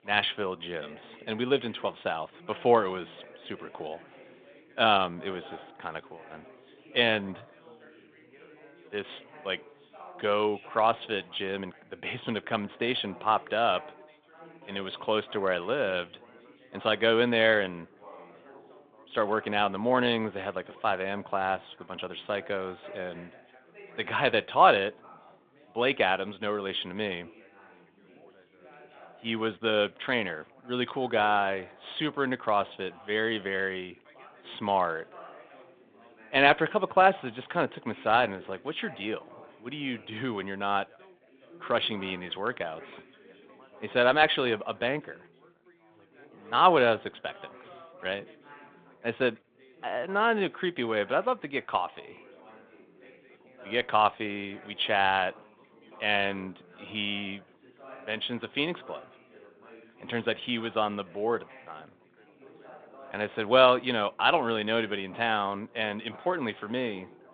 Nashville gyms, and we lived in 12 South before it was super cool. Um, it was just kind of cool then, and this like Go CrossFit gym in the basement of Cummins Station popped up. And it was close to where I lived. And so I go in there and start working out in the mornings. They had like a 5 a.m. class with a bunch of other psychos. And the guy that taught it, Blake Adams, no relation to me, he was the trainer. Really cool guy, super into CrossFit, very, very smart. And after a couple of classes, it just kind of took him aside. And was like, what's your deal? Like, what do you do when you're not crushing me in these workouts? He said I'm actually a banker. I was like not what I was expecting, right? And I said, "Not in a creepy way, but I'd love to get coffee." We get coffee, we chat, and he mentions the Phoenix Club. And turns out he was on the board at the time. And I said, "Well, you know, I don't really know anybody in town, and importantly for me,